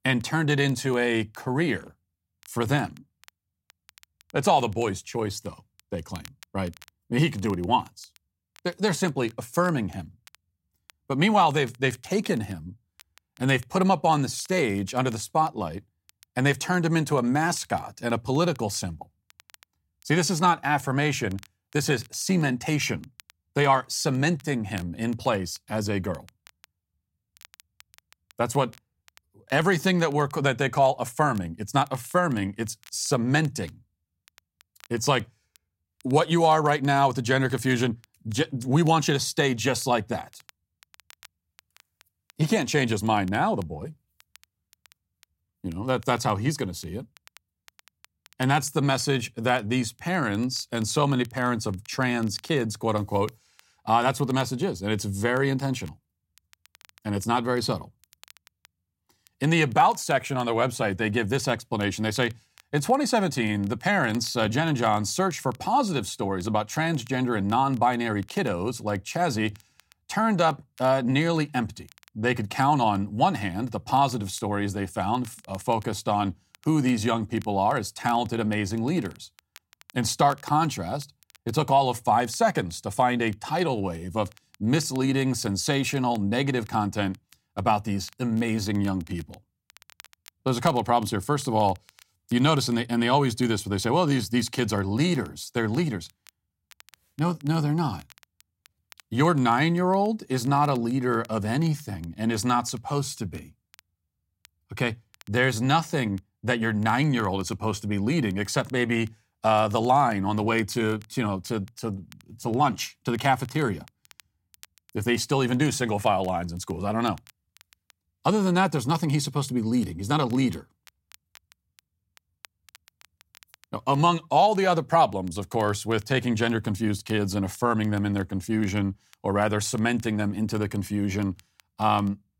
and turned it into a career for them. that's all the boy's choice, though, they claim, right? I mean, he can do what he wants. they're, they're simply affirming him. but meanwhile, they've, they've taken him and they've put him up on the stage, under the spotlight. And they've turned him into a mascot and a political symbol. See, this is not affirmation. This is cementation. They are cementing him in place as a girl. That's what everything that we that they call affirming. It's not affirming. It's cementing. It's like what you are right now with the gender confusion. We want you to stay just like that. He can't change his mind now. The boy you know, that, that's how he's going to see it. And that's the message that these parents and so many parents of trans kids, quote unquote, uh, that's what the message is. And it's very intentional and it's not very subtle. In the about section on their website, they give this explanation. They say, in 2017, the parents, uh, Jen and John, searched for positive stories about transgender and non-binary kiddos like Chazzy turned up uh, nearly empty they could count on one hand the positive stories they found f- uh, focused on who these young people are as talented amazing leaders in stark contrast it took all of five seconds to find a tidal wave of misleading sensational negative content about these amazing young people so there's a couple of problems here first of all you notice the, and they always do this where they say well these, these kids are leaders they're leaders no no they're not your nine-year-old is not a leader of anything and is not supposed to be okay there's nothing that your nine-year-old is supposed to be leading except maybe uh, the line on the way to you know to to to lunch to the cafeteria if they still even do single-file lines in schools i don't know other than that there's nothing he's supposed to be leading he's not a leader now, among all the other problems, of course, with taking gender confused kids and affirming them in their confusion, or rather cementing them into the confusion, um,